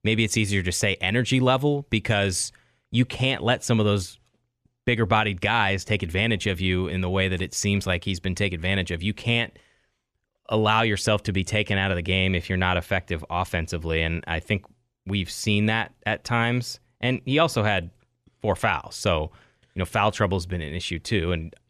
maybe it's easier to say energy level because you can't let some of those bigger bodied guys take advantage of you in the way that it seems like he's been taken advantage of. You can't allow yourself to be taken out of the game if you're not effective offensively. And I think we've seen that at times. And he also had four fouls. So, you know, foul trouble's been an issue too. And